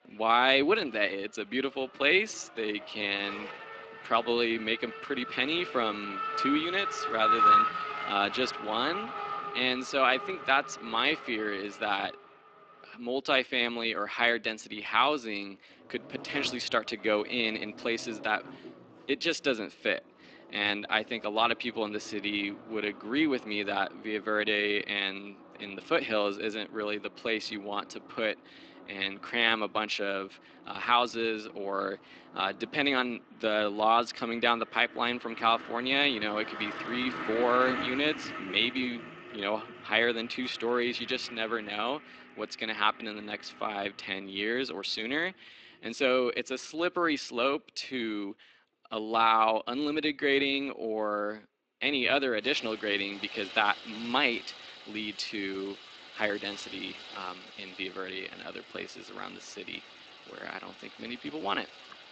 why wouldn't they? It's a beautiful place. They can probably make a pretty penny from two units rather than uh, just one. And so I think that's my fear is that multi-family or higher density housing could potentially start to go in in places that it just doesn't fit and i think a lot of people in the city would agree with me that via verde and in the foothills isn't really the place you want to put and cram a bunch of uh, houses or uh, depending on the laws coming down the pipeline from california you know it could be three four units maybe you know higher than two stories you just never know what's going to happen in the next five ten years or sooner and so it's a slippery slope to allow unlimited grading or any other additional grading because that might lead to Higher density um, in Via Verde and other places around the city where I don't think many people want it.